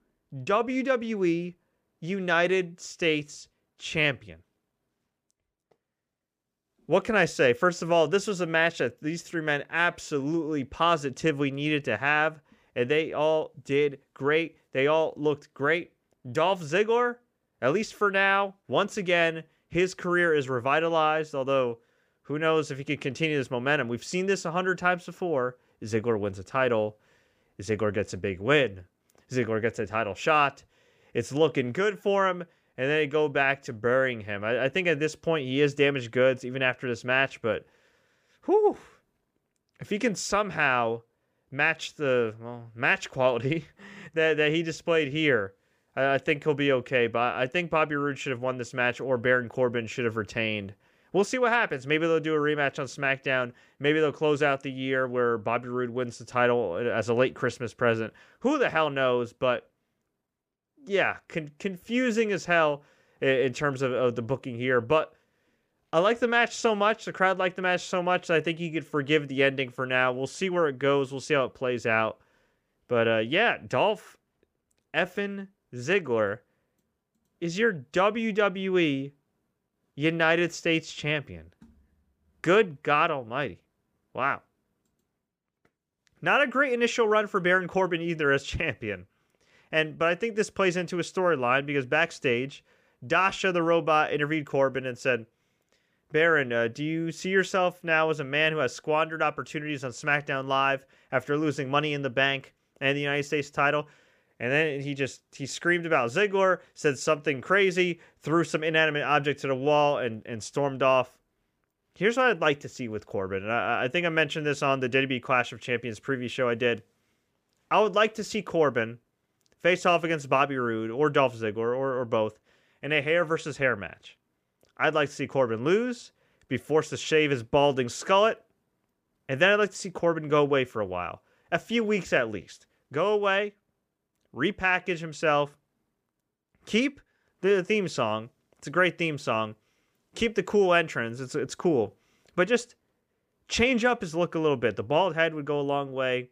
WWE United States champion. What can I say? First of all, this was a match that these three men absolutely positively needed to have, and they all did great. They all looked great. Dolph Ziggler, at least for now, once again, his career is revitalized, although. Who knows if he can continue this momentum. We've seen this a hundred times before. Ziggler wins a title. Ziggler gets a big win. Ziggler gets a title shot. It's looking good for him. And then they go back to burying him. I, I think at this point he is damaged goods even after this match. But whew, if he can somehow match the well, match quality that, that he displayed here, I, I think he'll be okay. But I think Bobby Roode should have won this match or Baron Corbin should have retained. We'll see what happens. Maybe they'll do a rematch on SmackDown. Maybe they'll close out the year where Bobby Roode wins the title as a late Christmas present. Who the hell knows? But yeah, con- confusing as hell in, in terms of, of the booking here. But I like the match so much. The crowd liked the match so much. That I think you could forgive the ending for now. We'll see where it goes. We'll see how it plays out. But uh, yeah, Dolph Effen Ziggler is your WWE. United States champion. Good God almighty. Wow. Not a great initial run for Baron Corbin either as champion. And but I think this plays into a storyline because backstage Dasha the Robot interviewed Corbin and said, "Baron, uh, do you see yourself now as a man who has squandered opportunities on SmackDown Live after losing money in the bank and the United States title?" And then he just he screamed about Ziggler, said something crazy, threw some inanimate object at the wall, and, and stormed off. Here's what I'd like to see with Corbin, and I, I think I mentioned this on the WWE Clash of Champions preview show I did. I would like to see Corbin face off against Bobby Roode or Dolph Ziggler or, or both, in a hair versus hair match. I'd like to see Corbin lose, be forced to shave his balding skulllet. and then I'd like to see Corbin go away for a while, a few weeks at least, go away repackage himself, keep the theme song. It's a great theme song. Keep the cool entrance. It's, it's cool. But just change up his look a little bit. The bald head would go a long way.